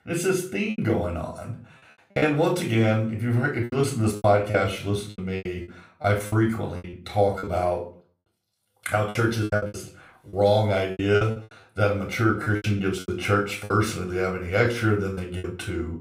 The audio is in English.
And it's this theme going on. And once again, if you've heard, if you listen to this podcast, you listen to me. I frequently talk about how churches have this wrong idea that a mature Christian gives to the church first, and if they have any extra, then they give to